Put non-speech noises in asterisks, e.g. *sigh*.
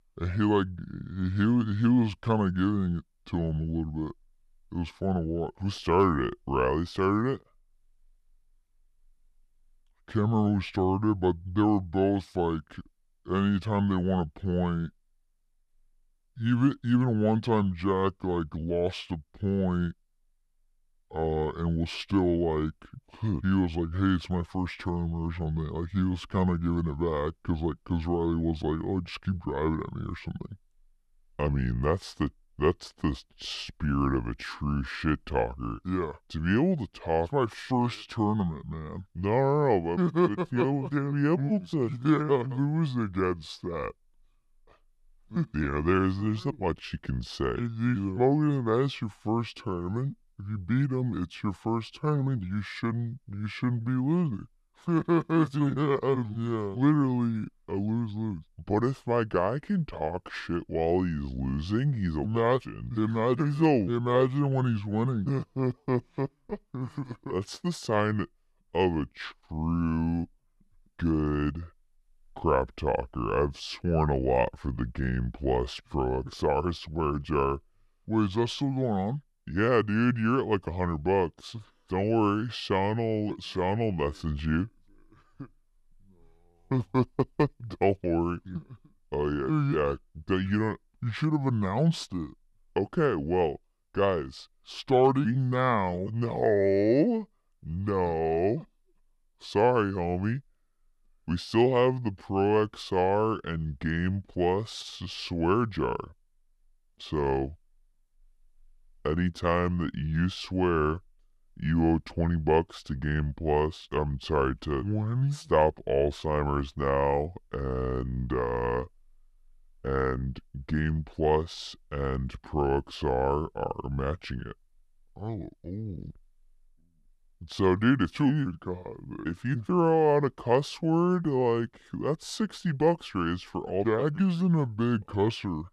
and he like he he was kind of giving it to him a little bit. It was fun to watch. Who started it? Riley started it. Can't remember who started, but they were both like anytime they want a point. Even even one time Jack like lost a point, uh, and was still like he was like, hey, it's my first tournament or something. Like he was kind of giving it back because like because Riley was like, oh, just keep driving at me or something. I mean that's the that's the spirit of a true shit talker. Yeah, to be able to talk. It's my first shit. tournament, man. No, no, to no, no. But, but, you know, *laughs* be able to lo- yeah. lose against that. *laughs* yeah, there's there's not much you can say. You know, Morgan, that's your first tournament. If you beat him it's your first tournament. You shouldn't you shouldn't be losing. *laughs* yeah, a, yeah. Literally a lose lose. But if my guy can talk shit while he's losing, he's a Ima- legend. Imagine a- Ima- when he's winning. *laughs* that's the sign of a true good crap talker. I've sworn a lot for the game plus Pro XR swear jar. Wait, is that still going on? Yeah, dude, you're at like hundred bucks. Don't worry. Sean'll Sean will message you. *laughs* *laughs* don't worry oh yeah yeah D- you don't you should have announced it okay well guys starting we... now no no *laughs* sorry homie we still have the pro XR and game plus swear jar so anytime that you swear you owe 20 bucks to game plus I'm sorry to you... stop Alzheimer's now and uh and game plus and pro XR are matching it oh oh. So, dude, if it's you if you throw out a cuss word like that's sixty bucks raised for all. Jack different- isn't a big cusser.